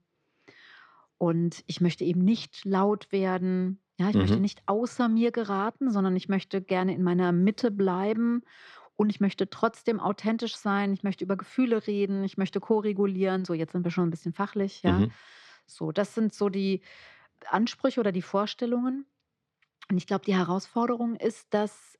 Und ich möchte eben nicht laut werden. Ja, ich mhm. möchte nicht außer mir geraten, sondern ich möchte gerne in meiner Mitte bleiben und ich möchte trotzdem authentisch sein. Ich möchte über Gefühle reden, ich möchte korregulieren. So, jetzt sind wir schon ein bisschen fachlich. Ja. Mhm. So, das sind so die Ansprüche oder die Vorstellungen. Und ich glaube, die Herausforderung ist, dass